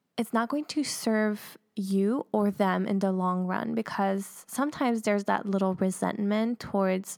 It's not going to serve you or them in the long run because sometimes there's that little resentment towards,